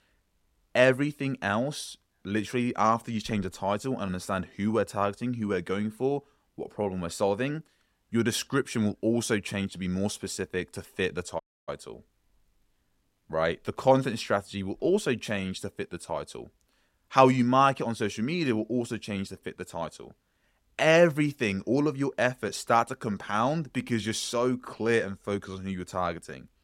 everything else Literally, after you change the title and understand who we're targeting, who we're going for, what problem we're solving, your description will also change to be more specific to fit the title. Right? The content strategy will also change to fit the title. How you market on social media will also change to fit the title. Everything, all of your efforts start to compound because you're so clear and focused on who you're targeting.